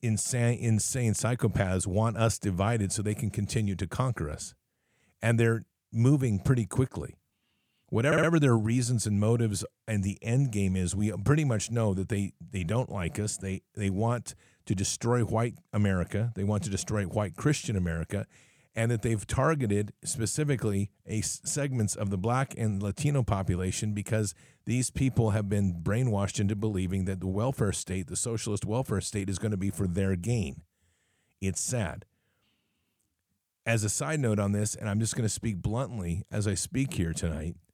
insane insane psychopaths want us divided so they can continue to conquer us and they're moving pretty quickly whatever their reasons and motives and the end game is we pretty much know that they they don't like us they they want to destroy white america they want to destroy white christian america and that they've targeted specifically a segments of the black and Latino population because these people have been brainwashed into believing that the welfare state, the socialist welfare state, is going to be for their gain. It's sad. As a side note on this, and I'm just going to speak bluntly as I speak here tonight